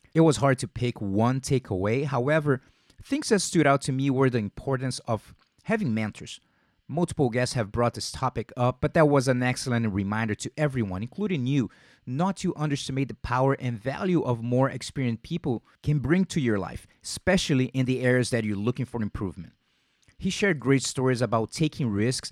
it was hard to pick one takeaway however things that stood out to me were the importance of having mentors multiple guests have brought this topic up but that was an excellent reminder to everyone including you not to underestimate the power and value of more experienced people can bring to your life especially in the areas that you're looking for improvement he shared great stories about taking risks